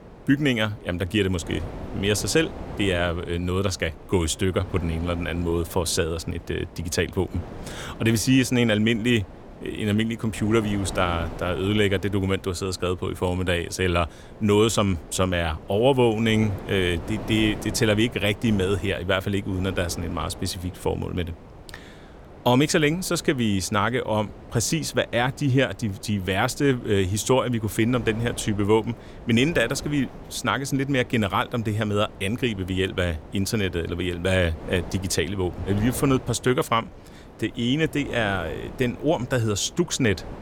bygninger, jamen, der giver det måske mere sig selv, det er noget, der skal gå i stykker på den ene eller den anden måde for at sætte sådan et øh, digitalt våben. Og det vil sige sådan en almindelig, øh, en almindelig computervirus, der, der ødelægger det dokument, du har siddet og skrevet på i formiddags, eller noget, som, som er overvågning, øh, det, det, det tæller vi ikke rigtig med her, i hvert fald ikke uden, at der er sådan et meget specifikt formål med det. Og om ikke så længe, så skal vi snakke om præcis, hvad er de her, de, de værste øh, historier, vi kunne finde om den her type våben. Men inden da, der skal vi snakke sådan lidt mere generelt om det her med at angribe ved hjælp af internettet, eller ved hjælp af, af, digitale våben. Vi har fundet et par stykker frem. Det ene, det er den orm, der hedder Stuxnet